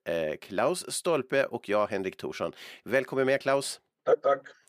Klaus Stolpe och jag, Henrik Thorsson. Välkommen med, Klaus. Tack, tack.